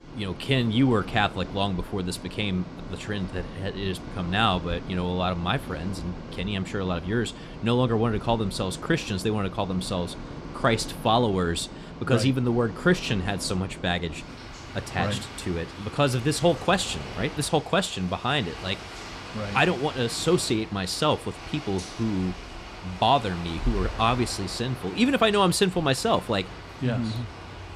you know, Ken, you were Catholic long before this became the trend that it has become now. But, you know, a lot of my friends and Kenny, I'm sure a lot of yours, no longer wanted to call themselves Christians. They wanted to call themselves Christ followers because right. even the word Christian had so much baggage attached right. to it because of this whole question, right? This whole question behind it. Like, right. I don't want to associate myself with people who bother me, who are obviously sinful, even if I know I'm sinful myself. Like, yes. Mm-hmm.